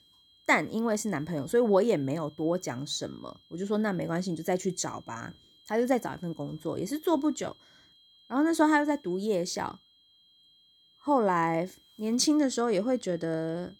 。但因为是男朋友，所以我也没有多讲什么。我就说，那没关系，你就再去找吧。他就再找一份工作，也是做不久。然后那时候他又在读夜校。后来年轻的时候也会觉得